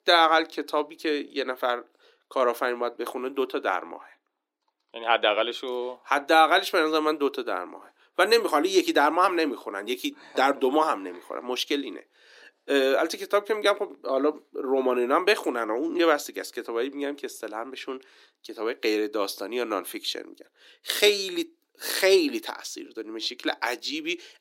کتابی که یه نفر کارآفرین باید بخونه دوتا تا در ماه یعنی حداقلش حد رو حداقلش حد به نظر من دو تا در ماه و نمیخوان یکی در ماه هم نمیخونن یکی در دو ماه هم نمیخونن مشکل اینه البته کتاب که میگم حالا رمان اینا هم بخونن و اون یه بحثی که از کتابایی میگم که اصطلاحا بهشون کتابای غیر داستانی یا نان فیکشن میگم خیلی خیلی تاثیر داریم به شکل عجیبی